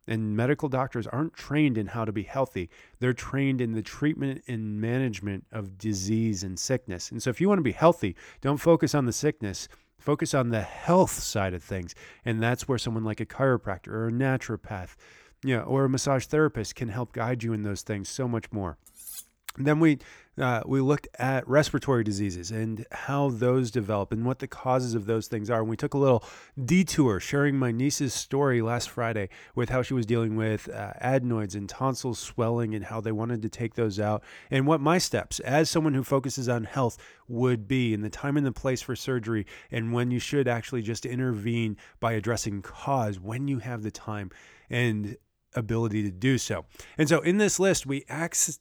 And medical doctors aren't trained in how to be healthy. They're trained in the treatment and management of disease and sickness. And so, if you want to be healthy, don't focus on the sickness, focus on the health side of things. And that's where someone like a chiropractor or a naturopath you know, or a massage therapist can help guide you in those things so much more. And then we uh, we looked at respiratory diseases and how those develop and what the causes of those things are and we took a little detour sharing my niece's story last Friday with how she was dealing with uh, adenoids and tonsils swelling and how they wanted to take those out and what my steps as someone who focuses on health would be in the time and the place for surgery and when you should actually just intervene by addressing cause when you have the time and ability to do so and so in this list we access